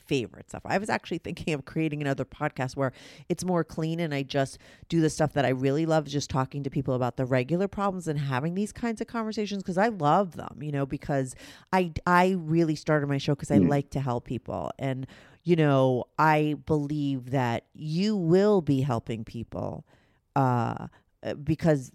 favorite stuff. I was actually thinking of creating another podcast where it's more clean and I just do the stuff that I really love. Just talking to people about the regular problems and having these kinds of conversations. Cause I love them, you know, because I, I really started my show cause mm-hmm. I like to help people. And, you know, I believe that you will be helping people, uh, because